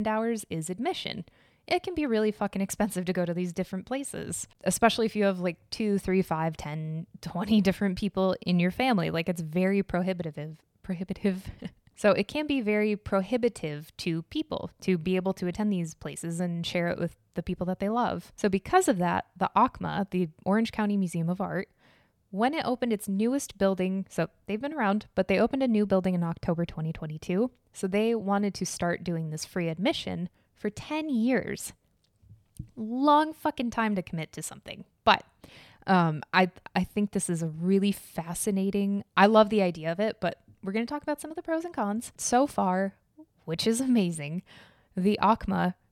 hours is admission it can be really fucking expensive to go to these different places especially if you have like two three five ten twenty different people in your family like it's very prohibitive prohibitive So it can be very prohibitive to people to be able to attend these places and share it with the people that they love. So because of that, the ACMA, the Orange County Museum of Art, when it opened its newest building, so they've been around, but they opened a new building in October 2022. So they wanted to start doing this free admission for ten years. Long fucking time to commit to something. But um I, I think this is a really fascinating I love the idea of it, but we're going to talk about some of the pros and cons. So far, which is amazing, the ACMA